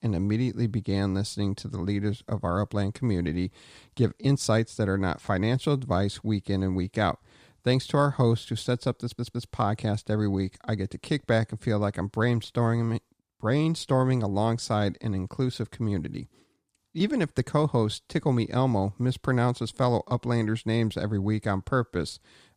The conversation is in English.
and immediately began listening to the leaders of our upland community give insights that are not financial advice week in and week out thanks to our host who sets up this podcast every week i get to kick back and feel like i'm brainstorming, brainstorming alongside an inclusive community. even if the co host tickle me elmo mispronounces fellow uplanders names every week on purpose